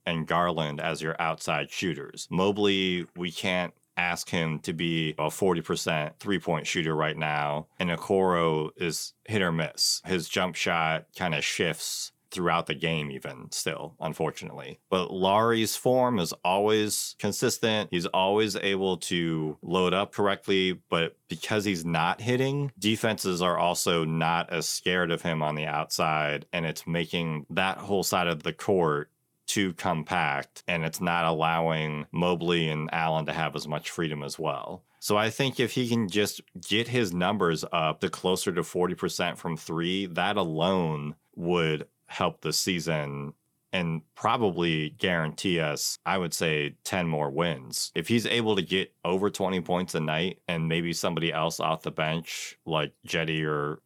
and Garland as your outside shooters. Mobley, we can't. Ask him to be a 40% three-point shooter right now. And Akoro is hit or miss. His jump shot kind of shifts throughout the game, even still, unfortunately. But Lari's form is always consistent. He's always able to load up correctly, but because he's not hitting, defenses are also not as scared of him on the outside. And it's making that whole side of the court too compact and it's not allowing mobley and allen to have as much freedom as well so i think if he can just get his numbers up the closer to 40% from three that alone would help the season and probably guarantee us, I would say 10 more wins. If he's able to get over 20 points a night, and maybe somebody else off the bench, like Jetty or,